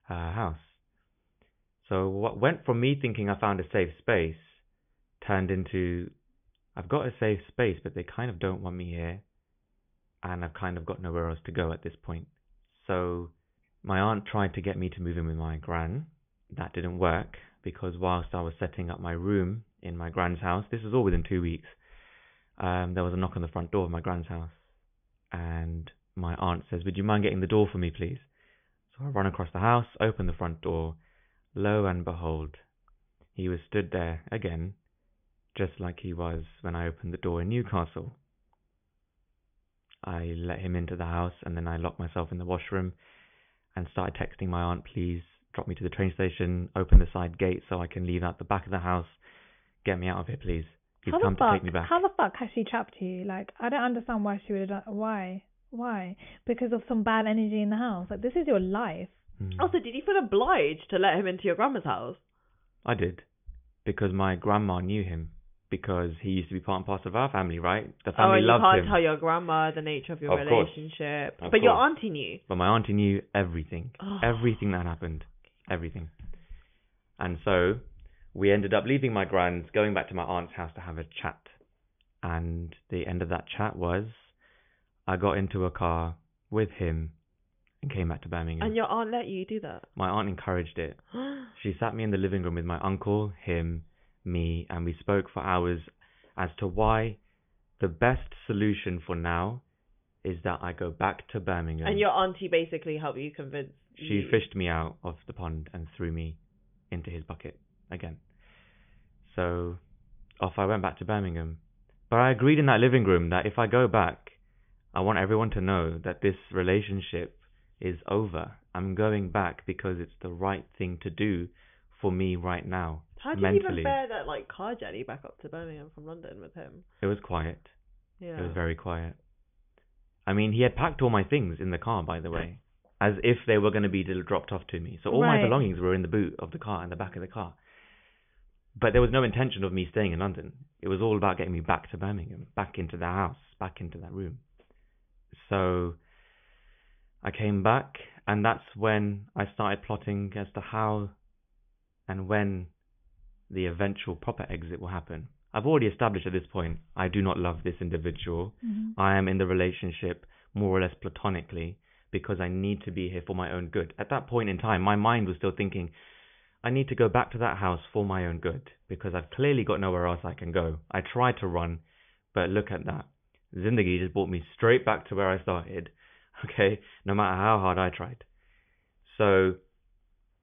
her house. So, what went from me thinking I found a safe space turned into I've got a safe space, but they kind of don't want me here. And I've kind of got nowhere else to go at this point. So, my aunt tried to get me to move in with my gran. That didn't work because whilst I was setting up my room in my grand's house, this is all within two weeks, um, there was a knock on the front door of my grand's house. And my aunt says, Would you mind getting the door for me, please? So I run across the house, open the front door. Lo and behold, he was stood there again, just like he was when I opened the door in Newcastle. I let him into the house and then I locked myself in the washroom and started texting my aunt please drop me to the train station open the side gate so i can leave out the back of the house get me out of here please he's come fuck? to take me back how the fuck has she trapped you like i don't understand why she would have done why why because of some bad energy in the house like this is your life mm-hmm. also did you feel obliged to let him into your grandma's house i did because my grandma knew him because he used to be part and parcel of our family, right? The family oh, and loved you him. I can't tell your grandma the nature of your of relationship. Course. Of but course. your auntie knew. But my auntie knew everything, oh. everything that happened, everything. And so we ended up leaving my grands, going back to my aunt's house to have a chat. And the end of that chat was I got into a car with him and came back to Birmingham. And your aunt let you do that? My aunt encouraged it. She sat me in the living room with my uncle, him, me and we spoke for hours as to why the best solution for now is that i go back to birmingham and your auntie basically helped you convince she you. fished me out of the pond and threw me into his bucket again so off i went back to birmingham but i agreed in that living room that if i go back i want everyone to know that this relationship is over i'm going back because it's the right thing to do for me right now how did you even bear that, like car journey back up to Birmingham from London with him? It was quiet. Yeah, it was very quiet. I mean, he had packed all my things in the car, by the way, as if they were going to be dropped off to me. So all right. my belongings were in the boot of the car and the back of the car. But there was no intention of me staying in London. It was all about getting me back to Birmingham, back into the house, back into that room. So I came back, and that's when I started plotting as to how and when. The eventual proper exit will happen. I've already established at this point, I do not love this individual. Mm-hmm. I am in the relationship more or less platonically because I need to be here for my own good. At that point in time, my mind was still thinking, I need to go back to that house for my own good because I've clearly got nowhere else I can go. I tried to run, but look at that. Zindagi just brought me straight back to where I started, okay? No matter how hard I tried. So